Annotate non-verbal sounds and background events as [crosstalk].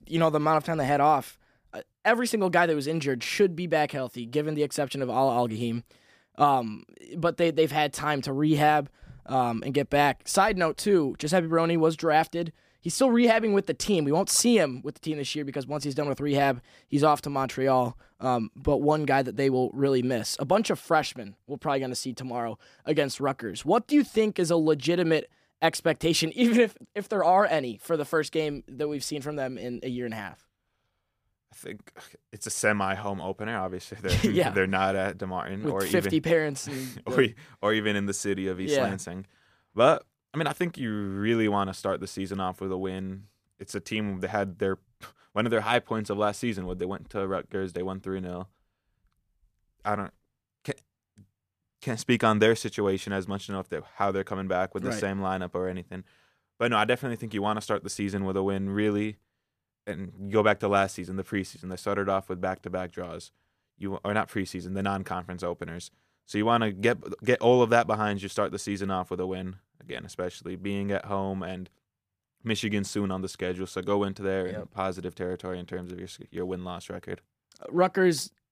you know the amount of time they had off. Every single guy that was injured should be back healthy, given the exception of Ala Al Um But they, they've had time to rehab um, and get back. Side note, too, Giuseppe Broney was drafted. He's still rehabbing with the team. We won't see him with the team this year because once he's done with rehab, he's off to Montreal. Um, but one guy that they will really miss a bunch of freshmen we're probably going to see tomorrow against Rutgers. What do you think is a legitimate expectation, even if if there are any, for the first game that we've seen from them in a year and a half? I think it's a semi-home opener. Obviously, they're [laughs] yeah. they're not at DeMartin with or fifty even, parents, the... or, or even in the city of East yeah. Lansing. But I mean, I think you really want to start the season off with a win. It's a team that had their one of their high points of last season, when they went to Rutgers, they won three 0 I don't can't, can't speak on their situation as much enough to how they're coming back with the right. same lineup or anything. But no, I definitely think you want to start the season with a win, really. And go back to last season, the preseason. They started off with back-to-back draws. You or not preseason, the non-conference openers. So you want get, to get all of that behind you. Start the season off with a win again, especially being at home and Michigan soon on the schedule. So go into there yep. in positive territory in terms of your your win-loss record. Rutgers,